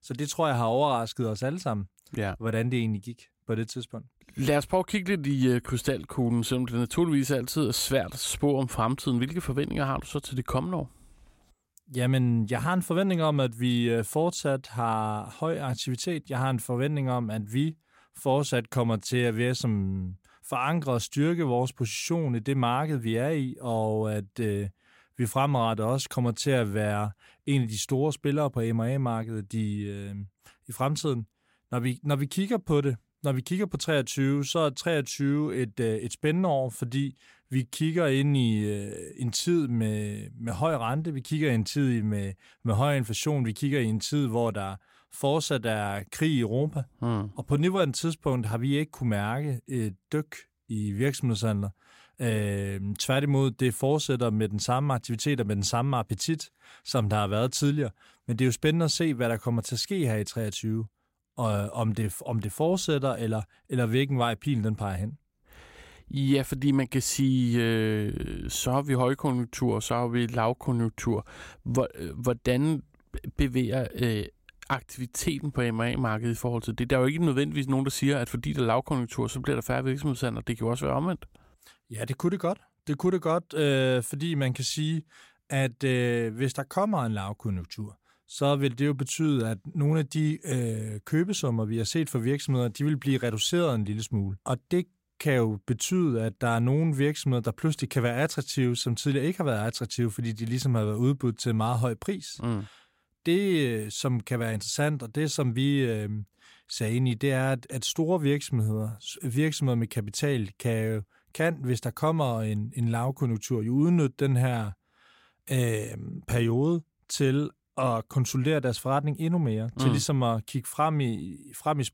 Så det tror jeg har overrasket os alle sammen, yeah. hvordan det egentlig gik på det tidspunkt. Lad os prøve at kigge lidt i uh, krystalkuglen, selvom det naturligvis er altid er svært at spore om fremtiden. Hvilke forventninger har du så til det kommende år? Jamen, jeg har en forventning om, at vi fortsat har høj aktivitet. Jeg har en forventning om, at vi fortsat kommer til at være som forankret og styrke vores position i det marked, vi er i, og at øh, vi fremadrettet også kommer til at være en af de store spillere på MRA-markedet i, øh, i, fremtiden. Når vi, når vi kigger på det, når vi kigger på 23, så er 23 et, et spændende år, fordi vi kigger ind i øh, en tid med, med høj rente, vi kigger ind i en tid med, med høj inflation, vi kigger i en tid, hvor der fortsat er krig i Europa. Mm. Og på et tidspunkt har vi ikke kunne mærke et dyk i virksomhedshandler. Øh, tværtimod, det fortsætter med den samme aktivitet og med den samme appetit, som der har været tidligere. Men det er jo spændende at se, hvad der kommer til at ske her i 2023, og om det, om det fortsætter, eller eller hvilken vej pilen den peger hen. Ja, fordi man kan sige, øh, så har vi højkonjunktur så har vi lavkonjunktur. Hvordan bevæger øh, aktiviteten på mra markedet i forhold til det? Der er jo ikke nødvendigvis nogen, der siger, at fordi der er lavkonjunktur, så bliver der færre virksomheder, og det kan jo også være omvendt. Ja, det kunne det godt. Det kunne det godt, øh, fordi man kan sige, at øh, hvis der kommer en lavkonjunktur, så vil det jo betyde, at nogle af de øh, købesummer, vi har set for virksomheder, de vil blive reduceret en lille smule. Og det kan jo betyde, at der er nogle virksomheder, der pludselig kan være attraktive, som tidligere ikke har været attraktive, fordi de ligesom har været udbudt til meget høj pris. Mm. Det, som kan være interessant, og det, som vi øh, ser ind i, det er, at store virksomheder, virksomheder med kapital, kan, kan hvis der kommer en, en lavkonjunktur, udnytte den her øh, periode til at konsolidere deres forretning endnu mere, mm. til ligesom at kigge frem i